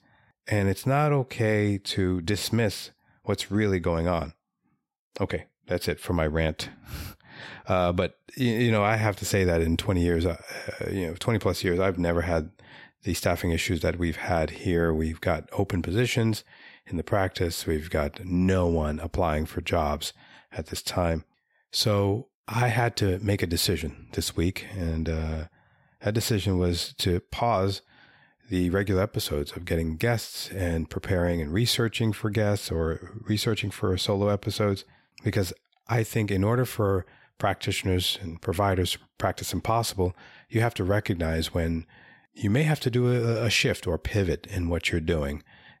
and it's not okay to dismiss what's really going on okay that's it for my rant uh, but you know i have to say that in 20 years uh, you know 20 plus years i've never had the staffing issues that we've had here. We've got open positions in the practice. We've got no one applying for jobs at this time. So I had to make a decision this week. And uh, that decision was to pause the regular episodes of getting guests and preparing and researching for guests or researching for solo episodes. Because I think, in order for practitioners and providers to practice impossible, you have to recognize when. You may have to do a, a shift or pivot in what you're doing,